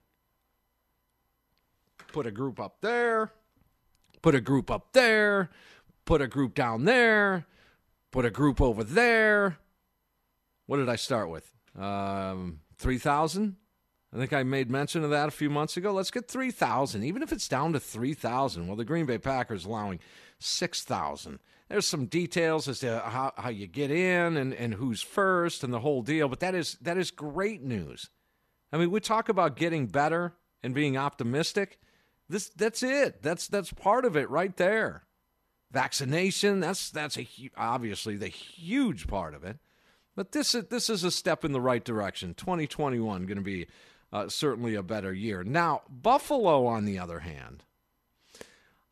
Put a group up there. Put a group up there. Put a group down there. Put a group over there. What did I start with? Um, Three thousand. I think I made mention of that a few months ago. Let's get three thousand, even if it's down to three thousand. Well, the Green Bay Packers allowing six thousand. There's some details as to how, how you get in and, and who's first and the whole deal. But that is that is great news. I mean, we talk about getting better and being optimistic. This that's it. That's that's part of it right there. Vaccination. That's that's a hu- obviously the huge part of it. But this is, this is a step in the right direction. 2021 going to be. Uh, certainly, a better year now. Buffalo, on the other hand,